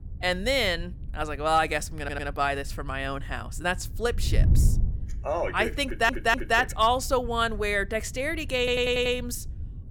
and then I was like, well, I guess I'm going to buy this for my own house. And that's Flip Ships. Oh, good, I think that's job. also one where dexterity games